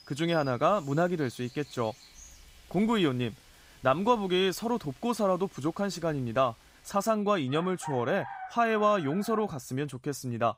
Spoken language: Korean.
그중에 하나가 문학이 될수 있겠죠. 공구위원님, 남과 북이 서로 돕고 살아도 부족한 시간입니다. 사상과 이념을 초월해 화해와 용서로 갔으면 좋겠습니다.